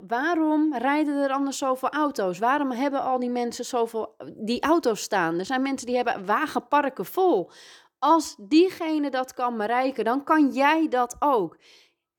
Waarom rijden er anders zoveel auto's? Waarom hebben al die mensen zoveel... Die auto's staan. Er zijn mensen die hebben wagenparken vol. Als diegene dat kan bereiken, dan kan jij dat ook.